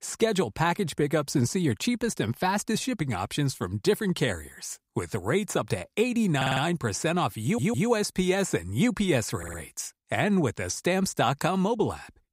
Schedule package pickups and see your cheapest and fastest shipping options from different carriers, with rates up to 89% off USPS and UPS rates. And with the Stamps.com mobile app,